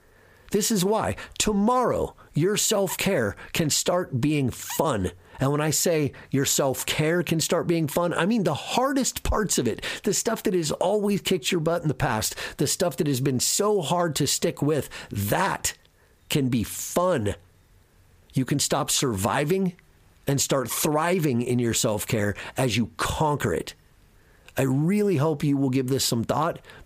This is why tomorrow your self-care can start being fun. And when I say your self-care can start being fun, I mean the hardest parts of it, the stuff that has always kicked your butt in the past, the stuff that has been so hard to stick with, that can be fun. You can stop surviving and start thriving in your self care as you conquer it. I really hope you will give this some thought